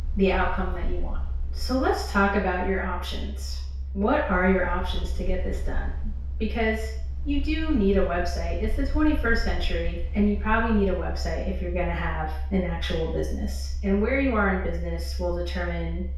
the outcome that you want. So, let's talk about your options. What are your options to get this done? Because you do need a website. It's the 21st century, and you probably need a website if you're going to have an actual business. And where you are in business will determine